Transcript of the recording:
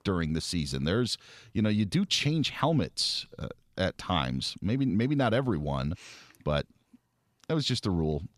during the season there's you know you do change helmets uh, at times maybe maybe not everyone but that was just a rule